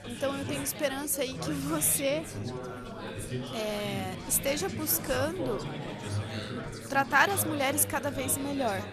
Então eu tenho esperança aí que você é, esteja buscando tratar as mulheres cada vez melhor,